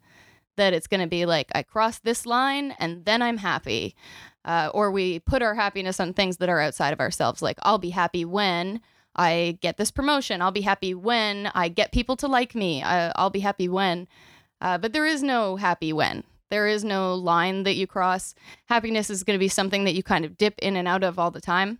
that it's going to be like, I cross this line and then I'm happy. Uh, or we put our happiness on things that are outside of ourselves, like, I'll be happy when. I get this promotion. I'll be happy when I get people to like me. I'll be happy when. Uh, but there is no happy when. There is no line that you cross. Happiness is going to be something that you kind of dip in and out of all the time.